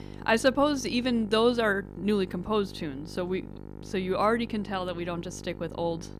I suppose, even those are newly composed tunes. So we, so you already can tell that we don't just stick with old,